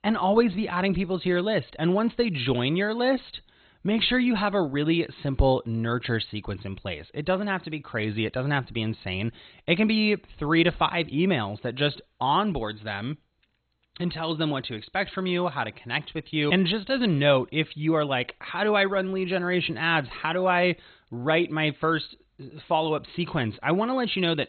and always be adding people to your list. And once they join your list, make sure you have a really simple nurture sequence in place. It doesn't have to be crazy, it doesn't have to be insane. It can be three to five emails that just onboards them. And tells them what to expect from you, how to connect with you. And just as a note, if you are like, how do I run lead generation ads? How do I write my first follow up sequence? I wanna let you know